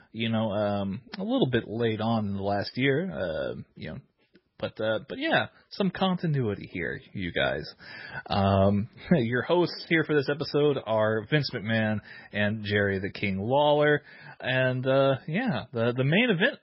you know um a little bit late on in the last year uh, you know but uh, but yeah some continuity here you guys um your hosts here for this episode are vince mcmahon and jerry the king lawler and uh yeah the the main event